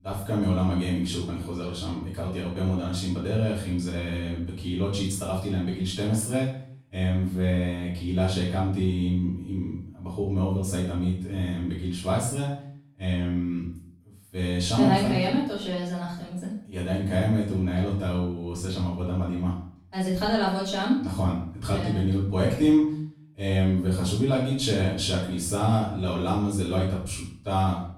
דווקא מעולם הגיימינג, שוב, אני חוזר לשם, הכרתי הרבה מאוד אנשים בדרך, אם זה בקהילות שהצטרפתי להן בגיל 12, um, וקהילה שהקמתי עם, עם הבחור מאוברסייט עמית um, בגיל 17. ושם התחלתי... היא עדיין קיימת או שזנחתם את זה? היא עדיין קיימת, הוא מנהל אותה, הוא עושה שם עבודה מדהימה. אז התחלת לעבוד שם? נכון. ו... התחלתי בניהול פרויקטים, וחשוב לי להגיד ש... שהכניסה לעולם הזה לא הייתה פשוטה,